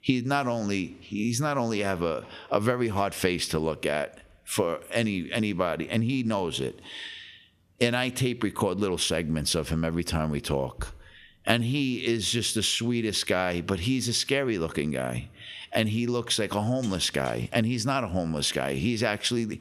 He's not only he's not only have a, a very hard face to look at for any anybody and he knows it and I tape record little segments of him every time we talk and he is just the sweetest guy but he's a scary looking guy. And he looks like a homeless guy. And he's not a homeless guy. He's actually